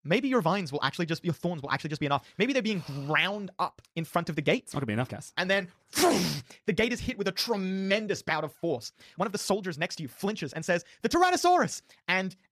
maybe your vines will actually just your thorns will actually just be enough maybe they're being ground up in front of the gates not gonna be enough cass and then The gate is hit with a tremendous bout of force. One of the soldiers next to you flinches and says, The Tyrannosaurus! And